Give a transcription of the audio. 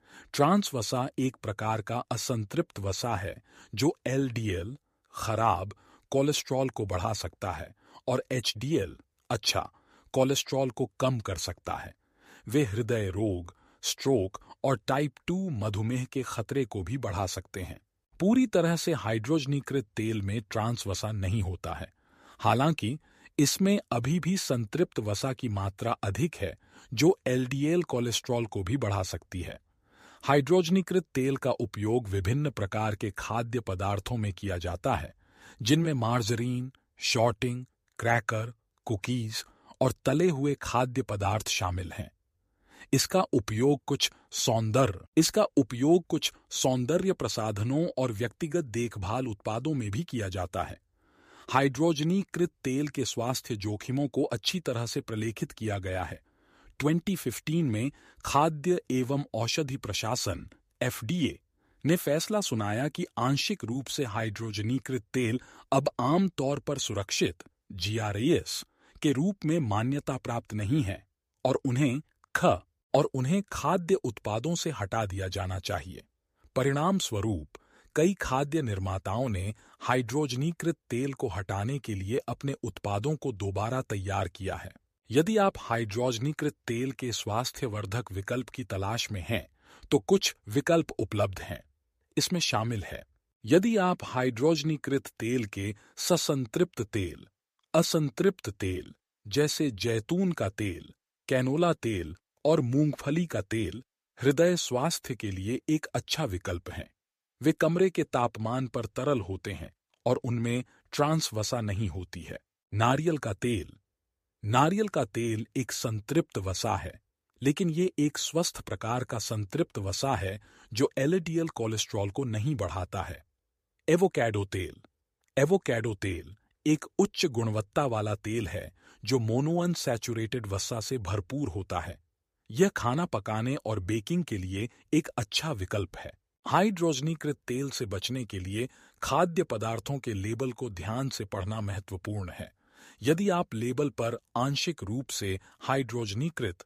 trans वसा एक प्रकार का असंतृप्त वसा है जो एलडीएल खराब कोलेस्ट्रॉल को बढ़ा सकता है और एचडीएल अच्छा कोलेस्ट्रॉल को कम कर सकता है वे हृदय रोग स्ट्रोक और टाइप टू मधुमेह के खतरे को भी बढ़ा सकते हैं पूरी तरह से हाइड्रोजनीकृत तेल में ट्रांस वसा नहीं होता है हालांकि इसमें अभी भी संतृप्त वसा की मात्रा अधिक है जो एलडीएल कोलेस्ट्रॉल को भी बढ़ा सकती है हाइड्रोजनीकृत तेल का उपयोग विभिन्न प्रकार के खाद्य पदार्थों में किया जाता है जिनमें मार्जरीन शॉटिंग क्रैकर कुकीज और तले हुए खाद्य पदार्थ शामिल हैं इसका उपयोग कुछ सौंदर्य इसका उपयोग कुछ सौंदर्य प्रसाधनों और व्यक्तिगत देखभाल उत्पादों में भी किया जाता है हाइड्रोजनीकृत तेल के स्वास्थ्य जोखिमों को अच्छी तरह से प्रलेखित किया गया है 2015 में खाद्य एवं औषधि प्रशासन एफडीए ने फैसला सुनाया कि आंशिक रूप से हाइड्रोजनीकृत तेल अब आम तौर पर सुरक्षित जी के रूप में मान्यता प्राप्त नहीं है और उन्हें ख और उन्हें खाद्य उत्पादों से हटा दिया जाना चाहिए परिणामस्वरूप कई खाद्य निर्माताओं ने हाइड्रोजनीकृत तेल को हटाने के लिए अपने उत्पादों को दोबारा तैयार किया है यदि आप हाइड्रोजनीकृत तेल के स्वास्थ्यवर्धक विकल्प की तलाश में हैं तो कुछ विकल्प उपलब्ध हैं इसमें शामिल है यदि आप हाइड्रोजनीकृत तेल के ससंतृप्त तेल असंतृप्त तेल जैसे जैतून का तेल कैनोला तेल और मूंगफली का तेल हृदय स्वास्थ्य के लिए एक अच्छा विकल्प है वे कमरे के तापमान पर तरल होते हैं और उनमें ट्रांस वसा नहीं होती है नारियल का तेल नारियल का तेल एक संतृप्त वसा है लेकिन ये एक स्वस्थ प्रकार का संतृप्त वसा है जो एलएडीएल कोलेस्ट्रॉल को नहीं बढ़ाता है एवोकैडो तेल एवोकैडो तेल एक उच्च गुणवत्ता वाला तेल है जो मोनो अनसेचुरेटेड वसा से भरपूर होता है यह खाना पकाने और बेकिंग के लिए एक अच्छा विकल्प है हाइड्रोजनीकृत तेल से बचने के लिए खाद्य पदार्थों के लेबल को ध्यान से पढ़ना महत्वपूर्ण है यदि आप लेबल पर आंशिक रूप से हाइड्रोजनीकृत